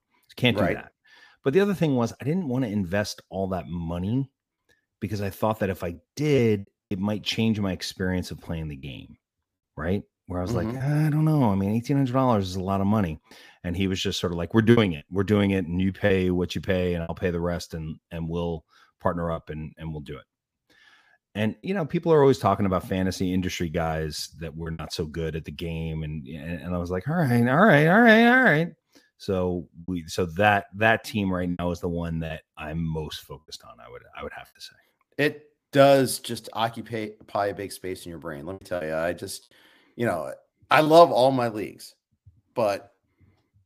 Can't do right. that. But the other thing was, I didn't want to invest all that money because I thought that if I did, it might change my experience of playing the game. Right where i was mm-hmm. like i don't know i mean $1800 is a lot of money and he was just sort of like we're doing it we're doing it and you pay what you pay and i'll pay the rest and, and we'll partner up and, and we'll do it and you know people are always talking about fantasy industry guys that were not so good at the game and, and i was like all right all right all right all right so we so that that team right now is the one that i'm most focused on i would i would have to say it does just occupy a big space in your brain let me tell you i just you know i love all my leagues but